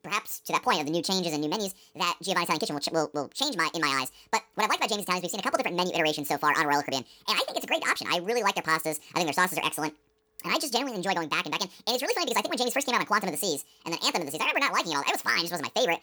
perhaps to that point of the new changes and new menus that Giovanni's Italian Kitchen will ch- will will change my in my eyes. But what I've liked about Jamie's Italians, we've seen a couple different menu iterations so far on Royal Caribbean. And I think it's a great option. I really like their pastas. I think their sauces are excellent. And I just genuinely enjoy going back and back in. And it's really funny because I think when Jamie's first came out on Quantum of the Seas, and then Anthem of the Seas. I remember not liking it all. It was fine, it just wasn't my favorite.